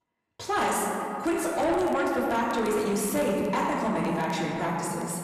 Plus, Quince only works with factories that use safe and ethical manufacturing practices.